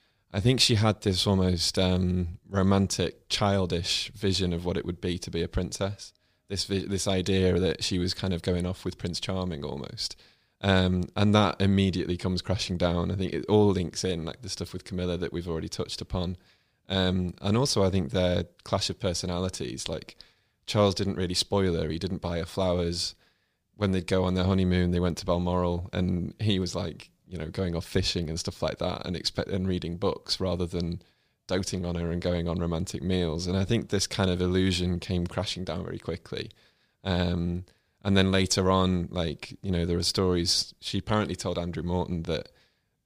I think she had this almost um, romantic, childish vision of what it would be to be a princess. This vi- this idea that she was kind of going off with Prince Charming, almost, um, and that immediately comes crashing down. I think it all links in, like the stuff with Camilla that we've already touched upon, um, and also I think their clash of personalities. Like Charles didn't really spoil her; he didn't buy her flowers when they'd go on their honeymoon. They went to Balmoral, and he was like. You know, going off fishing and stuff like that and expe- and reading books rather than doting on her and going on romantic meals. And I think this kind of illusion came crashing down very quickly. Um, and then later on, like, you know, there are stories she apparently told Andrew Morton that